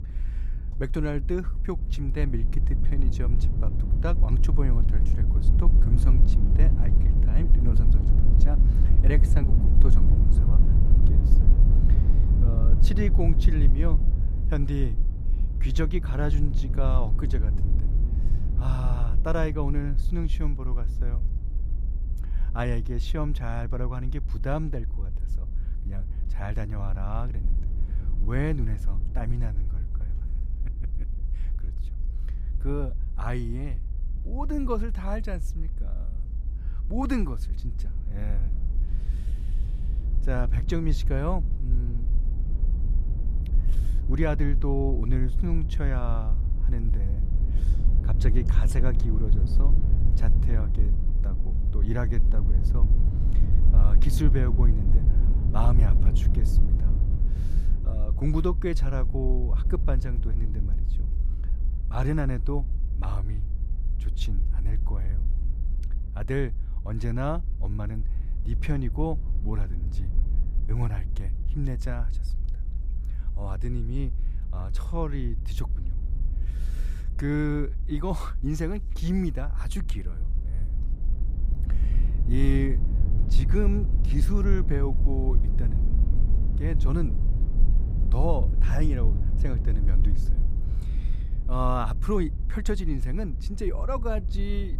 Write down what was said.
맥도날드, 흑표침대 밀키트, 편의점, 집밥, 뚝딱, 왕초보 영어탈출, 의코스톡 금성침대, 아이킬타임, 르노삼성자동차, LX상국국토정보공사와 함께했어요. 어 7207님이요. 현디, 귀적이 갈아준지가 엊그제 같은데. 아, 딸아이가 오늘 수능시험 보러 갔어요. 아, 야, 이게 시험 잘 보라고 하는 게 부담될 것 같아서 그냥 잘 다녀와라 그랬는데. 왜 눈에서 땀이 나는 걸까요? 그렇죠. 그, 아이의 모든 것을 다 알지 않습니까? 모든 것을, 진짜, 예. 자, 백정민 씨가요, 음, 우리 아들도 오늘 수능 쳐야 하는데, 갑자기 가세가 기울어져서 자퇴하겠다고, 또 일하겠다고 해서, 어, 기술 배우고 있는데, 마음이 아파 죽겠습니다. 아, 공부도 꽤 잘하고 학급 반장도 했는데 말이죠. 말은 안 해도 마음이 좋진 않을 거예요. 아들 언제나 엄마는 네 편이고 뭐라든지 응원할게 힘내자 하셨습니다. 어, 아드님이 아, 철이 뒤졌군요. 그 이거 인생은 깁니다. 아주 길어요. 예. 이 지금 기술을 배우고 있다는 게 저는 더 다행이라고 생각되는 면도 있어요. 어, 앞으로 펼쳐질 인생은 진짜 여러 가지